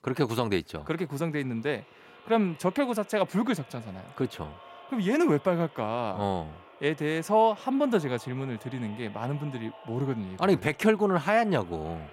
그렇게 구성되어 있죠. 그렇게 구성되어 있는데. 그럼 적혈구 자체가 붉은 적자잖아요. 그렇죠. 그럼 얘는 왜 빨갈까? 어. 에 대해서 한번더 제가 질문을 드리는 게 많은 분들이 모르거든요. 이걸. 아니, 백혈구는 하얗냐고.